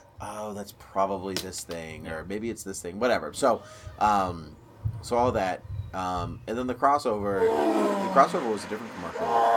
oh that's probably this thing yeah. or maybe it's this thing whatever so um so all that um and then the crossover the crossover was a different commercial